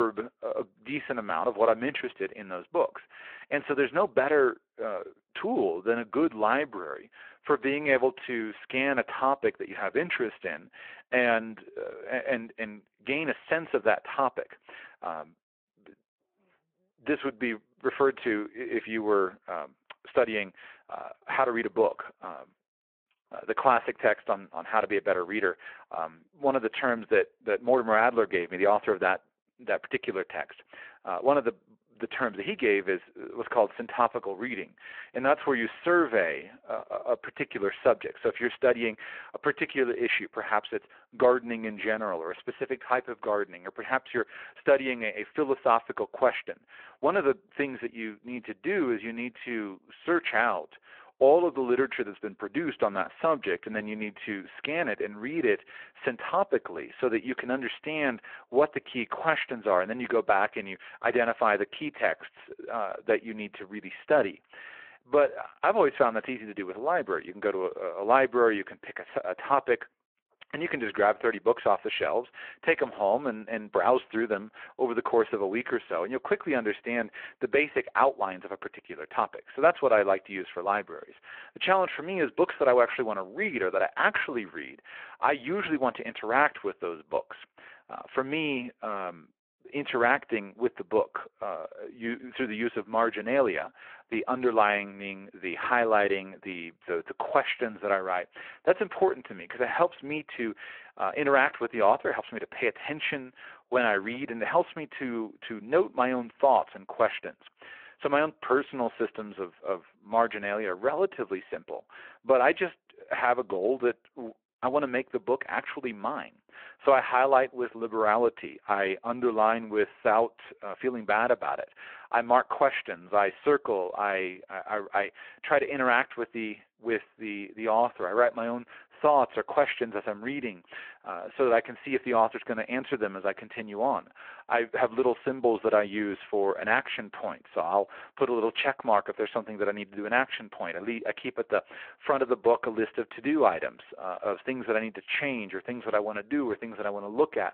a decent amount of what I'm interested in those books, and so there's no better uh, tool than a good library for being able to scan a topic that you have interest in, and uh, and and gain a sense of that topic. Um, this would be referred to if you were uh, studying uh, how to read a book. Um, uh, the classic text on, on how to be a better reader um, one of the terms that, that Mortimer Adler gave me the author of that that particular text uh, one of the the terms that he gave is was called syntopical reading and that's where you survey a, a particular subject so if you're studying a particular issue perhaps it's gardening in general or a specific type of gardening or perhaps you're studying a, a philosophical question one of the things that you need to do is you need to search out all of the literature that's been produced on that subject, and then you need to scan it and read it syntopically, so that you can understand what the key questions are, and then you go back and you identify the key texts uh, that you need to really study. But I've always found that's easy to do with a library. You can go to a, a library, you can pick a, a topic. And you can just grab thirty books off the shelves, take them home and and browse through them over the course of a week or so, and you'll quickly understand the basic outlines of a particular topic so that 's what I like to use for libraries. The challenge for me is books that I actually want to read or that I actually read. I usually want to interact with those books uh, for me. Um, Interacting with the book uh, you through the use of marginalia, the underlining, the highlighting, the the, the questions that I write—that's important to me because it helps me to uh, interact with the author. It helps me to pay attention when I read, and it helps me to to note my own thoughts and questions. So my own personal systems of of marginalia are relatively simple, but I just have a goal that. W- I want to make the book actually mine, so I highlight with liberality. I underline without uh, feeling bad about it. I mark questions. I circle. I, I, I try to interact with the with the the author. I write my own thoughts or questions as I'm reading, uh, so that I can see if the author's going to answer them as I continue on. I have little symbols that I use for an action point. So I'll put a little check mark if there's something that I need to do an action point. I, le- I keep at the front of the book a list of to do items uh, of things that i need to change or things that i want to do or things that i want to look